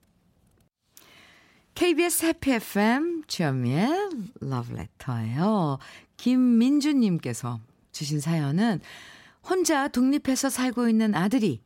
KBS 해피 FM 취에미의 러브레터예요. 김민주님께서 주신 사연은 혼자 독립해서 살고 있는 아들이